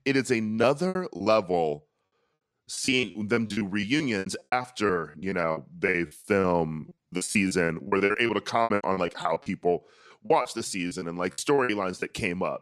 It is another level seeing them do reunions after, you know, they film the season where they're able to comment on, like, how people. Watch the season and like storylines that came up,